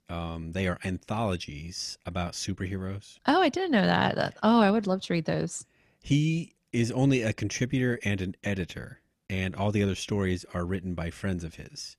um, they are anthologies about superheroes. Oh, I didn't know that. Oh, I would love to read those. He is only a contributor and an editor. And all the other stories are written by friends of his.